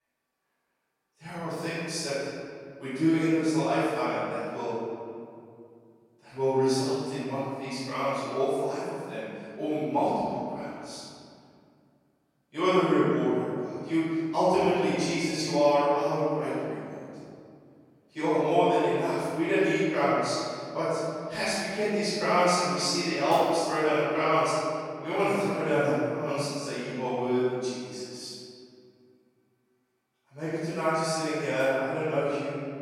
there are things that we do in this lifetime that will, that will result in one of these crowns, all five of them, or multiple crowns. you're the rewarder, god. You, ultimately, jesus, you are our great reward. you are more than enough. we don't need crowns. but as we get these crowns and we see the elders throw down crowns, we want to throw down our crowns and say, You are worthy, Jesus. And maybe tonight you're sitting here, I don't know you.